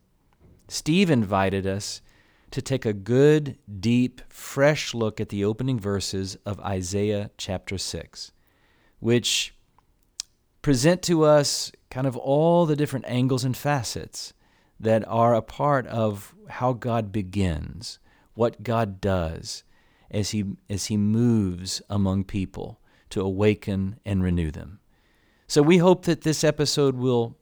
Steve invited us to take a good, deep, fresh look at the opening verses of Isaiah chapter 6, which present to us kind of all the different angles and facets that are a part of how God begins, what God does. As he, as he moves among people to awaken and renew them. So, we hope that this episode will